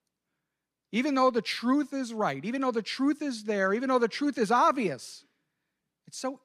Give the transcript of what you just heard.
Even though the truth is right, even though the truth is there, even though the truth is obvious, it's so